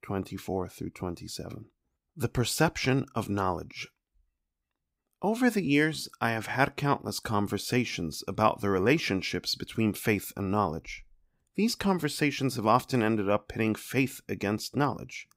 24 through 27. The Perception of Knowledge Over the years, I have had countless conversations about the relationships between faith and knowledge. These conversations have often ended up pitting faith against knowledge.